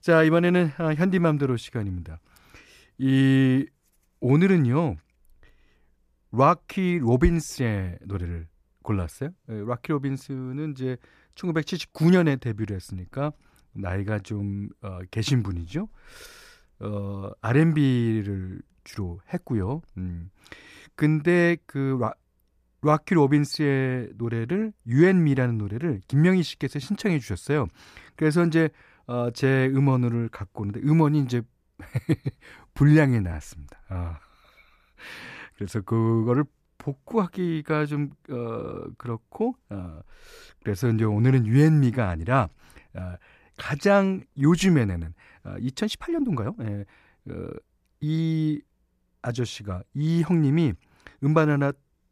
자 이번에는 어, 현디맘대로 시간입니다. 이 오늘은요, 락키 로빈스의 노래를 골랐어요. 락키 예, 로빈스는 이제 1979년에 데뷔를 했으니까. 나이가 좀어 계신 분이죠. 어 R&B를 주로 했고요. 음. 근데 그락키 로빈스의 노래를 유엔미라는 노래를 김명희 씨께서 신청해 주셨어요. 그래서 이제 어제 음원을 갖고는데 음원이 이제 불량이 나왔습니다 아. 그래서 그거를 복구하기가 좀어 그렇고 어 아. 그래서 이제 오늘은 유엔미가 아니라 아, 가장 요즘에 는 2018년도인가요? 이 아저씨가 이 형님이 음반 하나